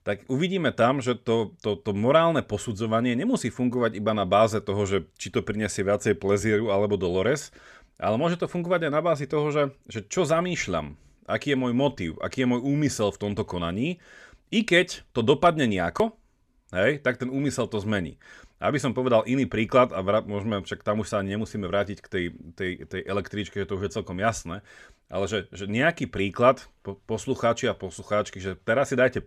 tak uvidíme tam, že to, to, to morálne posudzovanie nemusí fungovať iba na báze toho, že či to priniesie viacej plezieru alebo dolores, ale môže to fungovať aj na bázi toho, že, že čo zamýšľam, aký je môj motiv, aký je môj úmysel v tomto konaní, i keď to dopadne nejako, hej, tak ten úmysel to zmení. Aby som povedal iný príklad, a vrát, môžeme, však tam už sa nemusíme vrátiť k tej, tej, tej električke, že to už je celkom jasné, ale že, že nejaký príklad, po, poslucháči a poslucháčky, že teraz si dajte